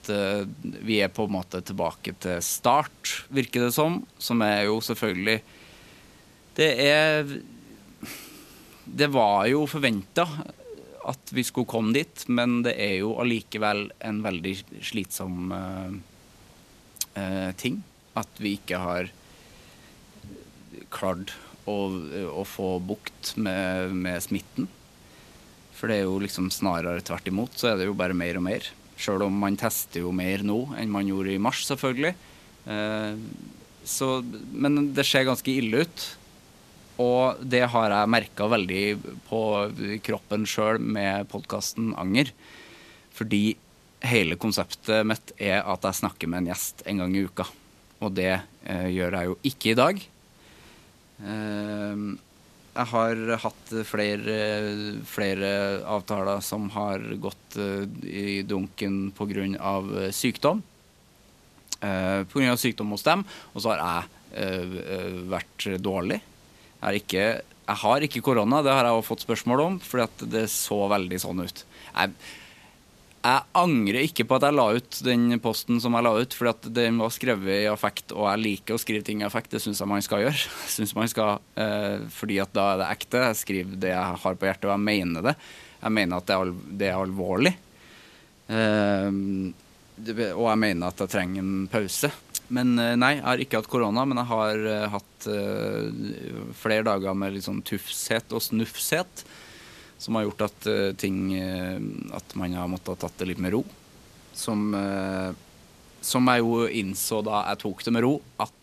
vi er på en måte tilbake til start, virker det som. Som er jo selvfølgelig Det er det var jo at vi skulle komme dit, men det er jo allikevel en veldig slitsom ting. At vi ikke har klart å få bukt med smitten. For det er jo liksom snarere tvert imot, så er det jo bare mer og mer. Selv om man tester jo mer nå enn man gjorde i mars, selvfølgelig. Så, men det ser ganske ille ut. Og det har jeg merka veldig på kroppen sjøl med podkasten Anger. Fordi hele konseptet mitt er at jeg snakker med en gjest en gang i uka. Og det gjør jeg jo ikke i dag. Jeg har hatt flere, flere avtaler som har gått i dunken på grunn av sykdom. På grunn av sykdom hos dem. Og så har jeg vært dårlig. Ikke, jeg har ikke korona, det har jeg også fått spørsmål om, for det så veldig sånn ut. Jeg, jeg angrer ikke på at jeg la ut den posten, som jeg la ut, for den var skrevet i affekt. Og jeg liker å skrive ting i effekt, det syns jeg man skal gjøre. For da er det ekte, jeg skriver det jeg har på hjertet, og jeg mener det. Jeg mener at det er alvorlig. Og jeg mener at jeg trenger en pause. Men nei, jeg har ikke hatt korona. Men jeg har hatt flere dager med sånn tufshet og snufshet, som har gjort at, ting, at man har måttet ha ta det litt med ro. Som, som jeg jo innså da jeg tok det med ro, at